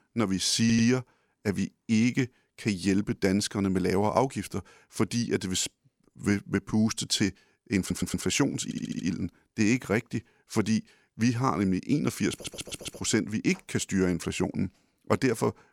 når vi siger, at vi ikke kan hjælpe danskerne med lavere afgifter, fordi at det vil, vil, vil puste til inflationsilden. Det er ikke rigtigt, fordi vi har nemlig 81 procent, vi ikke kan styre inflationen. Og derfor